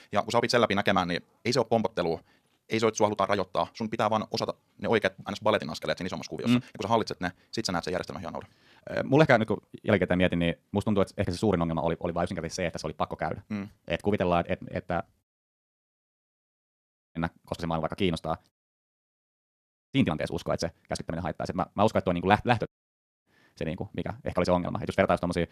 ja kun sä opit sen läpi näkemään, niin ei se ole pompottelu, ei se ole, että sua halutaan rajoittaa. Sun pitää vain osata ne oikeat aina baletin askeleet siinä isommassa kuviossa. Mm. Ja kun sä hallitset ne, sitten sä näet sen järjestelmän hienouden. Mulle ehkä nyt kun jälkikäteen mietin, niin musta tuntuu, että ehkä se suurin ongelma oli, oli vain yksinkertaisesti se, että se oli pakko käydä. Mm. Et kuvitellaan, et, et, että kuvitellaan, mennä, koska se maailma vaikka kiinnostaa siinä tilanteessa usko, että se käskyttäminen haittaisi. Et mä, mä uskon, että tuo niinku läht, lähtötilanne se niinku mikä ehkä oli se ongelma. Et jos vertaisi tuommoisia